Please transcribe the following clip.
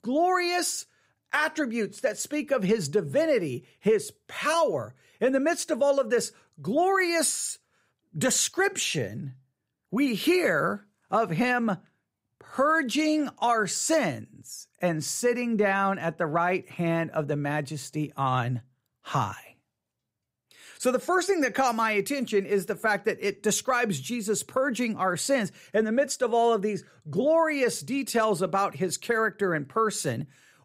glorious attributes that speak of his divinity, his power, in the midst of all of this glorious, Description We hear of him purging our sins and sitting down at the right hand of the majesty on high. So, the first thing that caught my attention is the fact that it describes Jesus purging our sins in the midst of all of these glorious details about his character and person